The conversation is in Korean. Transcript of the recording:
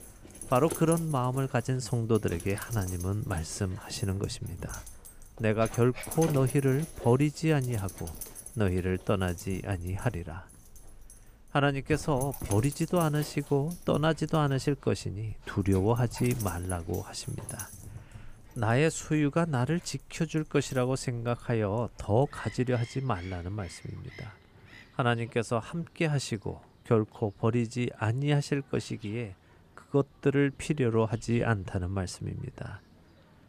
바로 그런 마음을 가진 성도들에게 하나님은 말씀하시는 것입니다. 내가 결코 너희를 버리지 아니하고 너희를 떠나지 아니하리라. 하나님께서 버리지도 않으시고 떠나지도 않으실 것이니 두려워하지 말라고 하십니다. 나의 소유가 나를 지켜줄 것이라고 생각하여 더 가지려 하지 말라는 말씀입니다. 하나님께서 함께 하시고 결코 버리지 아니하실 것이기에 그것들을 필요로 하지 않다는 말씀입니다.